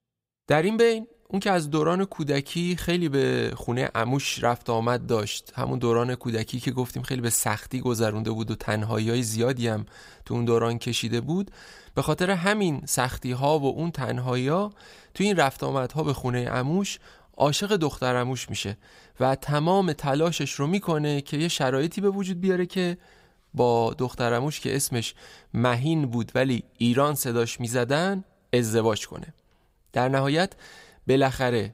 در این بین اون که از دوران کودکی خیلی به خونه عموش رفت آمد داشت همون دوران کودکی که گفتیم خیلی به سختی گذرونده بود و تنهایی های زیادی هم تو اون دوران کشیده بود به خاطر همین سختی ها و اون تنهایی ها تو این رفت آمد ها به خونه عموش عاشق دختر عموش میشه و تمام تلاشش رو میکنه که یه شرایطی به وجود بیاره که با دختر عموش که اسمش مهین بود ولی ایران صداش میزدن ازدواج کنه در نهایت بلاخره